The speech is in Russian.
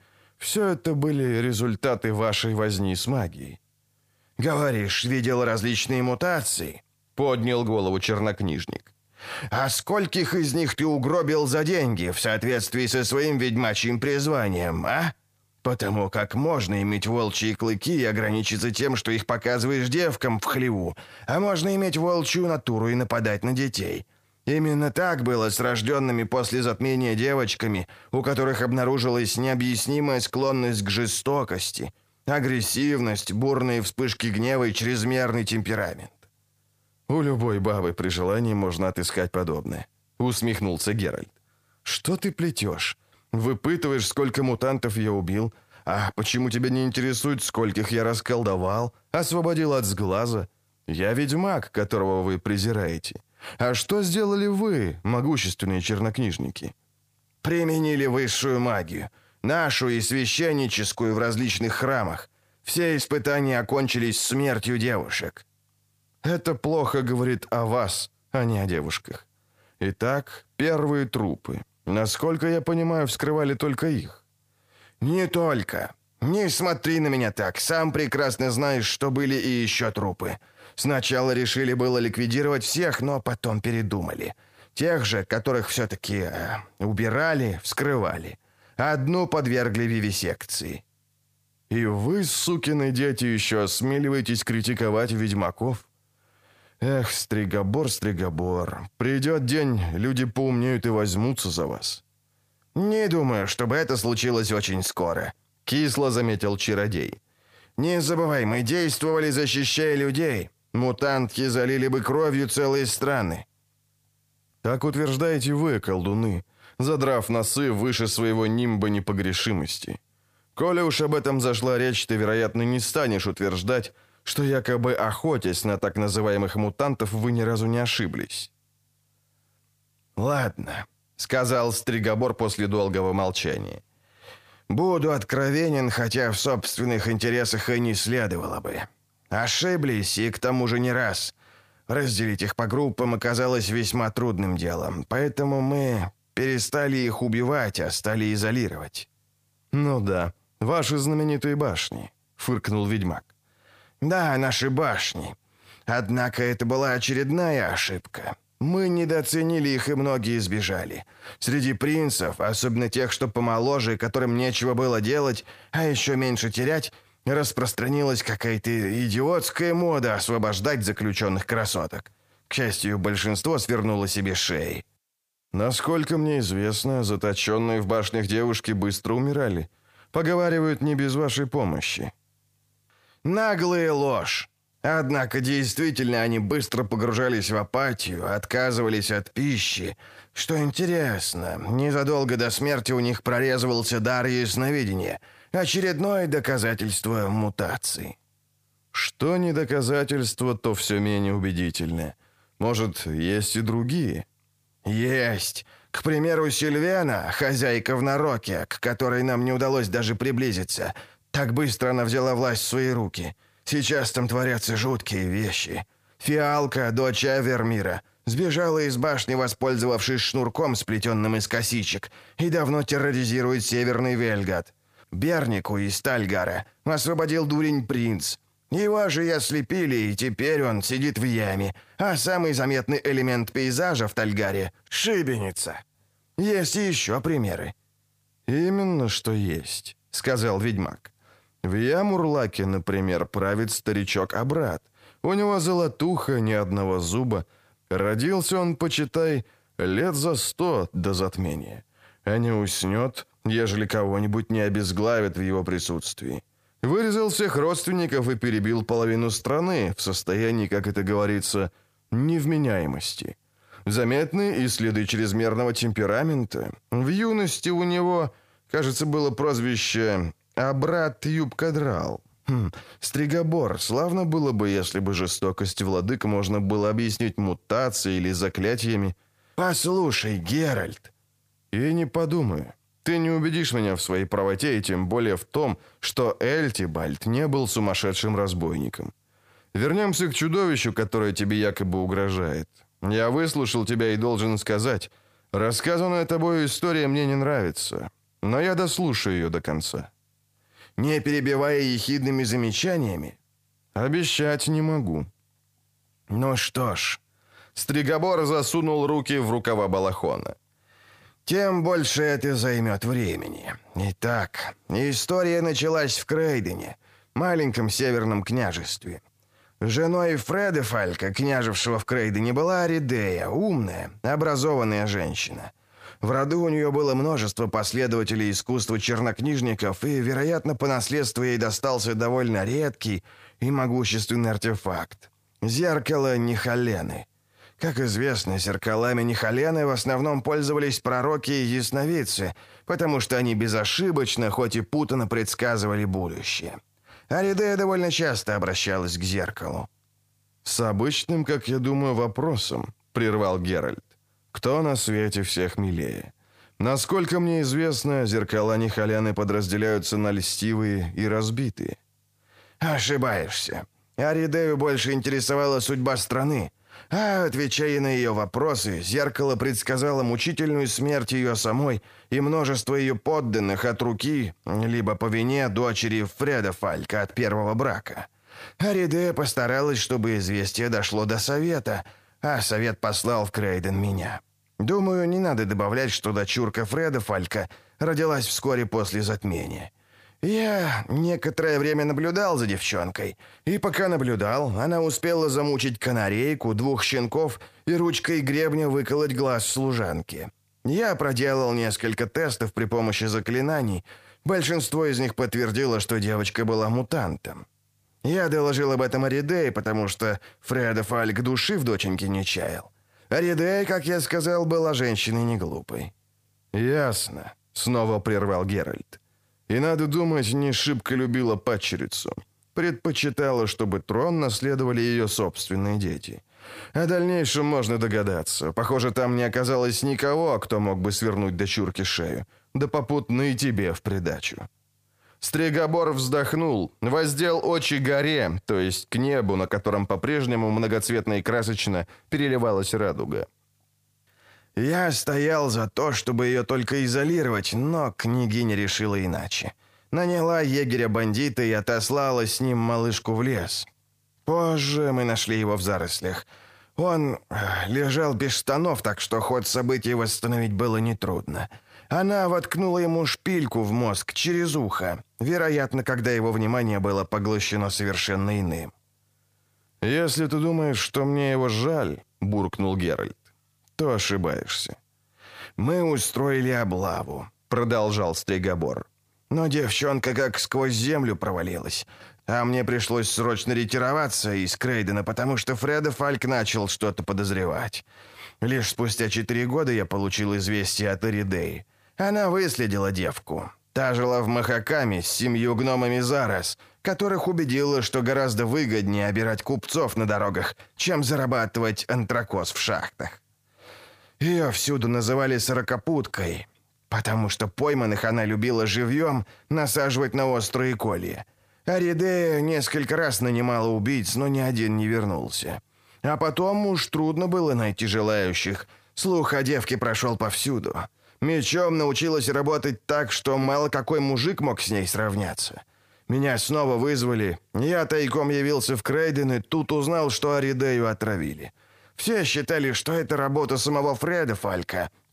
Все это были результаты вашей возни с магией. Говоришь, видел различные мутации, — поднял голову чернокнижник. А скольких из них ты угробил за деньги в соответствии со своим ведьмачьим призванием, а? Потому как можно иметь волчьи клыки и ограничиться тем, что их показываешь девкам в хлеву, а можно иметь волчью натуру и нападать на детей. Именно так было с рожденными после затмения девочками, у которых обнаружилась необъяснимая склонность к жестокости, агрессивность, бурные вспышки гнева и чрезмерный темперамент. «У любой бабы при желании можно отыскать подобное», — усмехнулся Геральт. «Что ты плетешь? Выпытываешь, сколько мутантов я убил? А почему тебя не интересует, скольких я расколдовал, освободил от сглаза? Я ведьмак, которого вы презираете». А что сделали вы, могущественные чернокнижники? Применили высшую магию, нашу и священническую в различных храмах. Все испытания окончились смертью девушек. Это плохо говорит о вас, а не о девушках. Итак, первые трупы, насколько я понимаю, вскрывали только их. Не только. Не смотри на меня так, сам прекрасно знаешь, что были и еще трупы. Сначала решили было ликвидировать всех, но потом передумали. Тех же, которых все-таки э, убирали, вскрывали, одну подвергли вивисекции. И вы, сукины дети, еще осмеливаетесь критиковать Ведьмаков. Эх, стригобор, стригобор. Придет день, люди поумнеют и возьмутся за вас. Не думаю, чтобы это случилось очень скоро, кисло заметил чародей. Не забывай, мы действовали, защищая людей. Мутантки залили бы кровью целые страны. Так утверждаете вы, колдуны, задрав носы выше своего нимба непогрешимости. Коли уж об этом зашла речь, ты, вероятно, не станешь утверждать, что якобы охотясь на так называемых мутантов, вы ни разу не ошиблись. «Ладно», — сказал Стригобор после долгого молчания. «Буду откровенен, хотя в собственных интересах и не следовало бы». Ошиблись, и к тому же не раз. Разделить их по группам оказалось весьма трудным делом, поэтому мы перестали их убивать, а стали изолировать. «Ну да, ваши знаменитые башни», — фыркнул ведьмак. «Да, наши башни. Однако это была очередная ошибка. Мы недооценили их, и многие сбежали. Среди принцев, особенно тех, что помоложе, которым нечего было делать, а еще меньше терять, распространилась какая-то идиотская мода освобождать заключенных красоток. К счастью, большинство свернуло себе шеи. Насколько мне известно, заточенные в башнях девушки быстро умирали. Поговаривают не без вашей помощи. Наглая ложь. Однако действительно они быстро погружались в апатию, отказывались от пищи. Что интересно, незадолго до смерти у них прорезывался дар ясновидения — очередное доказательство мутации. Что не доказательство, то все менее убедительное. Может, есть и другие? Есть. К примеру, Сильвена, хозяйка в Нароке, к которой нам не удалось даже приблизиться. Так быстро она взяла власть в свои руки. Сейчас там творятся жуткие вещи. Фиалка, дочь Авермира, сбежала из башни, воспользовавшись шнурком, сплетенным из косичек, и давно терроризирует Северный Вельгад. Бернику из Тальгара освободил дурень принц. Его же я слепили, и теперь он сидит в яме. А самый заметный элемент пейзажа в Тальгаре — шибеница. Есть еще примеры». «Именно что есть», — сказал ведьмак. В Ямурлаке, например, правит старичок обрат. У него золотуха, ни одного зуба. Родился он, почитай, лет за сто до затмения. А не уснет, ежели кого-нибудь не обезглавят в его присутствии. Вырезал всех родственников и перебил половину страны в состоянии, как это говорится, невменяемости. Заметны и следы чрезмерного темперамента. В юности у него, кажется, было прозвище обрат Юбкадрал». Хм, стригобор, славно было бы, если бы жестокость владык можно было объяснить мутацией или заклятиями. «Послушай, Геральт!» «И не подумаю». Ты не убедишь меня в своей правоте, и тем более в том, что Эльтибальд не был сумасшедшим разбойником. Вернемся к чудовищу, которое тебе якобы угрожает. Я выслушал тебя и должен сказать, рассказанная тобой история мне не нравится, но я дослушаю ее до конца. Не перебивая ехидными замечаниями, обещать не могу. Ну что ж, Стригобор засунул руки в рукава Балахона. Тем больше это займет времени. Итак, история началась в Крейдене, маленьком северном княжестве. Женой Фреда Фалька, княжевшего в Крейдене, была Аридея, умная, образованная женщина. В роду у нее было множество последователей искусства чернокнижников, и, вероятно, по наследству ей достался довольно редкий и могущественный артефакт ⁇ зеркало Нихалены. Как известно, зеркалами Нихолены в основном пользовались пророки и ясновидцы, потому что они безошибочно, хоть и путано, предсказывали будущее. Аридея довольно часто обращалась к зеркалу. «С обычным, как я думаю, вопросом», — прервал Геральт. «Кто на свете всех милее?» «Насколько мне известно, зеркала Нихоляны подразделяются на льстивые и разбитые». «Ошибаешься. Аридею больше интересовала судьба страны», а, отвечая на ее вопросы, зеркало предсказало мучительную смерть ее самой и множество ее подданных от руки, либо по вине дочери Фреда Фалька от первого брака. Аридея постаралась, чтобы известие дошло до совета, а совет послал в Крейден меня. Думаю, не надо добавлять, что дочурка Фреда Фалька родилась вскоре после затмения. Я некоторое время наблюдал за девчонкой, и пока наблюдал, она успела замучить канарейку, двух щенков и ручкой гребня выколоть глаз служанки. Я проделал несколько тестов при помощи заклинаний. Большинство из них подтвердило, что девочка была мутантом. Я доложил об этом Аридей, потому что Фреда Фальк души в доченьке не чаял. Аридей, как я сказал, была женщиной не глупой. «Ясно», — снова прервал Геральт. «И надо думать, не шибко любила падчерицу предпочитала, чтобы трон наследовали ее собственные дети. О дальнейшем можно догадаться. Похоже, там не оказалось никого, кто мог бы свернуть до чурки шею. Да попутно и тебе в придачу. Стрегобор вздохнул, воздел очи горе, то есть к небу, на котором по-прежнему многоцветно и красочно переливалась радуга. Я стоял за то, чтобы ее только изолировать, но княгиня решила иначе наняла егеря бандита и отослала с ним малышку в лес. Позже мы нашли его в зарослях. Он лежал без штанов, так что ход событий восстановить было нетрудно. Она воткнула ему шпильку в мозг через ухо, вероятно, когда его внимание было поглощено совершенно иным. «Если ты думаешь, что мне его жаль», — буркнул Геральт, — «то ошибаешься». «Мы устроили облаву», — продолжал Стригобор. Но девчонка как сквозь землю провалилась. А мне пришлось срочно ретироваться из Крейдена, потому что Фреда Фальк начал что-то подозревать. Лишь спустя четыре года я получил известие от Эридей. Она выследила девку. Та жила в Махакаме с семью гномами Зарас, которых убедила, что гораздо выгоднее обирать купцов на дорогах, чем зарабатывать антракос в шахтах. Ее всюду называли «сорокопуткой», потому что пойманных она любила живьем насаживать на острые колья. Аридея несколько раз нанимала убийц, но ни один не вернулся. А потом уж трудно было найти желающих. Слух о девке прошел повсюду. Мечом научилась работать так, что мало какой мужик мог с ней сравняться. Меня снова вызвали. Я тайком явился в Крейден и тут узнал, что Аридею отравили. Все считали, что это работа самого Фреда Фалька —